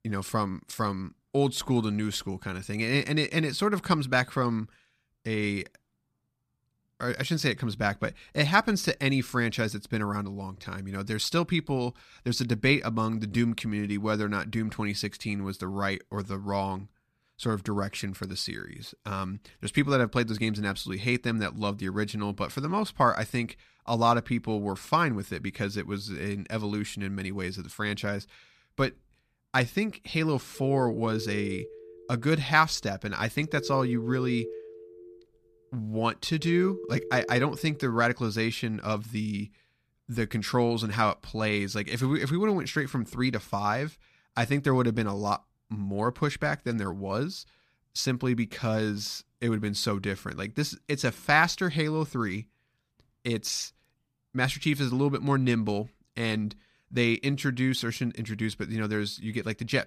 you know from from old school to new school kind of thing and, and it and it sort of comes back from a or i shouldn't say it comes back but it happens to any franchise that's been around a long time you know there's still people there's a debate among the doom community whether or not doom 2016 was the right or the wrong sort of direction for the series um, there's people that have played those games and absolutely hate them that love the original but for the most part i think a lot of people were fine with it because it was an evolution in many ways of the franchise but i think halo 4 was a a good half step and i think that's all you really want to do like i, I don't think the radicalization of the the controls and how it plays like if we, if we would have went straight from three to five i think there would have been a lot more pushback than there was simply because it would have been so different like this it's a faster halo 3 it's master chief is a little bit more nimble and they introduce or shouldn't introduce but you know there's you get like the